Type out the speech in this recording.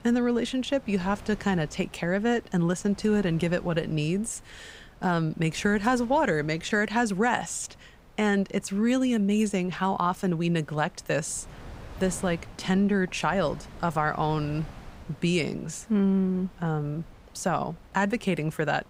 in the relationship. You have to kind of take care of it and listen to it and give it what it needs. Um, make sure it has water, make sure it has rest. And it's really amazing how often we neglect this, this like tender child of our own beings. Mm. Um, so, advocating for that